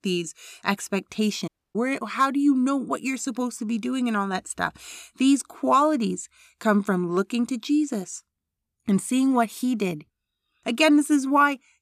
these expectations? Where, how do you know what you're supposed to be doing and all that stuff? These qualities come from looking to Jesus and seeing what he did. Again, this is why